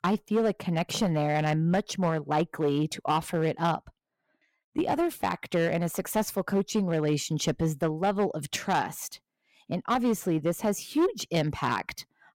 I feel a connection there and I'm much more likely to offer it up. The other factor in a successful coaching relationship is the level of trust. And obviously this has huge impact